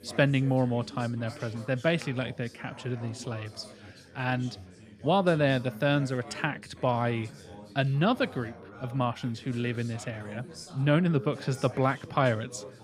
spending more and more time in their presence. They're basically like they're captured in these slaves. And while they're there, the Thurns are attacked by another group of Martians who live in this area, known in the books as the Black Pirates.